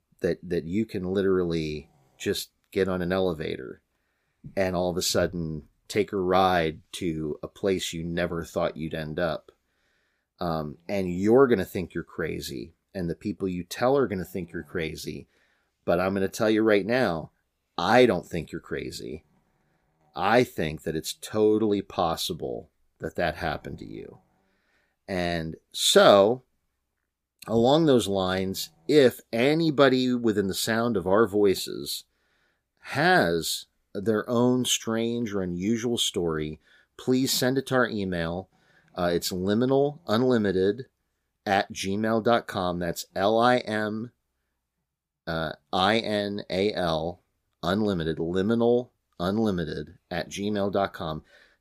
that that you can literally just get on an elevator, and all of a sudden take a ride to a place you never thought you'd end up, um, and you're gonna think you're crazy, and the people you tell are gonna think you're crazy, but I'm gonna tell you right now. I don't think you're crazy. I think that it's totally possible that that happened to you. And so, along those lines, if anybody within the sound of our voices has their own strange or unusual story, please send it to our email. Uh, it's liminalunlimited at gmail.com. That's L I M I N A L unlimited liminal unlimited at gmail.com